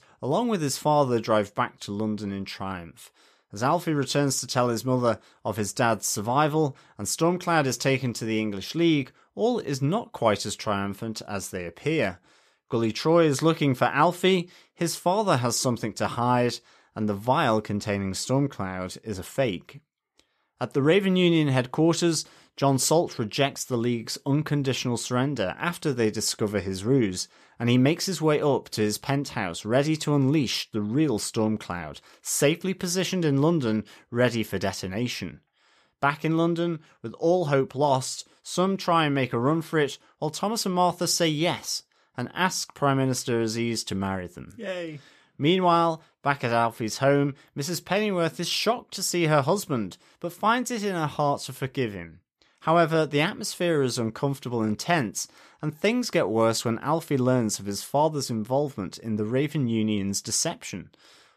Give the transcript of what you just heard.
along with his father, drive back to London in triumph. As Alfie returns to tell his mother of his dad's survival and Stormcloud is taken to the English League, all is not quite as triumphant as they appear. Gully Troy is looking for Alfie, his father has something to hide and the vial containing stormcloud is a fake at the raven union headquarters john salt rejects the league's unconditional surrender after they discover his ruse and he makes his way up to his penthouse ready to unleash the real stormcloud safely positioned in london ready for detonation back in london with all hope lost some try and make a run for it while thomas and martha say yes and ask prime minister aziz to marry them yay Meanwhile, back at Alfie's home, Mrs. Pennyworth is shocked to see her husband, but finds it in her heart to forgive him. However, the atmosphere is uncomfortable and tense, and things get worse when Alfie learns of his father's involvement in the Raven Union's deception.